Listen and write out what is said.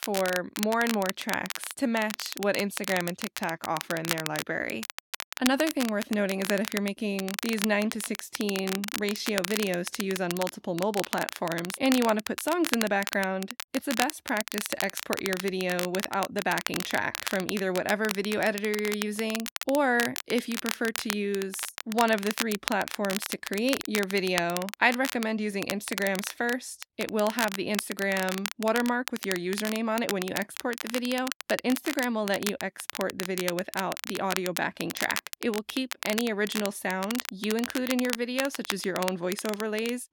for more and more tracks to match what Instagram and TikTok offer in their library. Another thing worth noting is that if you're making these 9 to 16 ratio videos to use on multiple mobile platforms and you want to put songs in the background, it's a best practice to export your video without the backing track from either whatever video editor you're using. Or, if you prefer to use one of the three platforms to create your video, I'd recommend using Instagram's first. It will have the Instagram watermark with your username on it when you export the video, but Instagram will let you export the video without the audio backing track. It will keep any original sound you include in your video, such as your own voice overlays